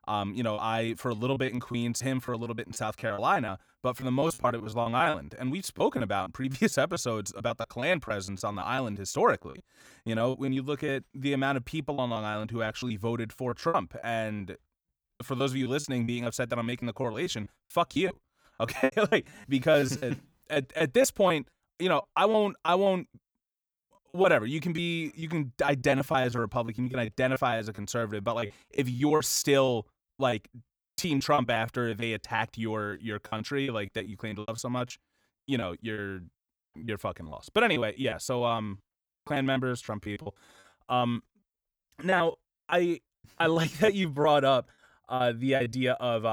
Um, you know, I for a little bit in Queens, him for a little bit in South Carolina, but for the most part, it was Long Island. And we've spoken about in previous episodes about the Klan presence on the island historically. You know, when you look at the amount of people on Long Island who actually voted for Trump and for those of you listening being upset that i'm making the correlation fuck you okay Like, because at, at, at this point you know i won't i won't whatever you can be you can identify as a republican you can identify as a conservative but like if you're still like team trump after they attacked your your country like that you claim to love so much you know you're you're fucking lost but anyway yeah so um clan members trump people um now i i like that you brought up uh, the idea of